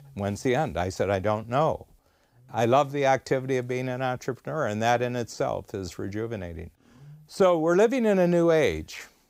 When's the end? I said, I don't know. I love the activity of being an entrepreneur, and that in itself is rejuvenating. So we're living in a new age.